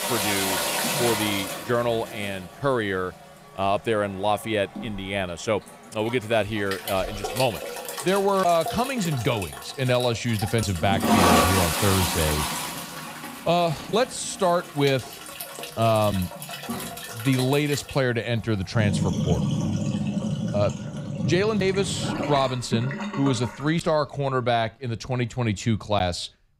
purdue for the journal and courier uh, up there in lafayette, indiana. so uh, we'll get to that here uh, in just a moment. there were uh, comings and goings in lsu's defensive backfield here on thursday. Uh, let's start with um, the latest player to enter the transfer portal, uh, jalen davis robinson, who is a three-star cornerback in the 2022 class.